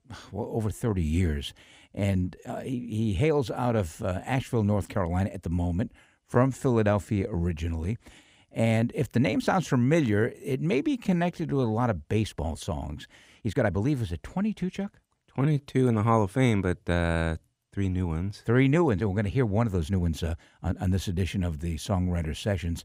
well, over 30 years. And uh, he, he hails out of uh, Asheville, North Carolina at the moment, from Philadelphia originally. And if the name sounds familiar, it may be connected to a lot of baseball songs. He's got, I believe, is it 22, Chuck? 22 in the Hall of Fame, but uh, three new ones. Three new ones. And we're going to hear one of those new ones uh, on, on this edition of the Songwriter Sessions.